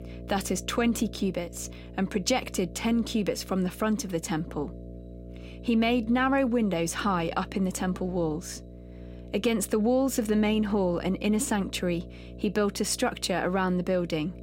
That is 20 cubits, and projected 10 cubits from the front of the temple. He made narrow windows high up in the temple walls. Against the walls of the main hall and inner sanctuary, he built a structure around the building,